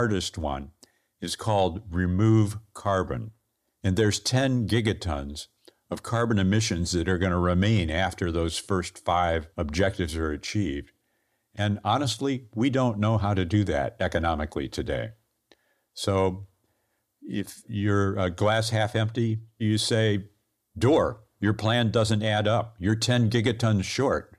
one is called remove carbon. And there's 10 gigatons of carbon emissions that are going to remain after those first five objectives are achieved. And honestly, we don't know how to do that economically today. So if you're a glass half empty, you say, door. Your plan doesn't add up. You're 10 gigatons short.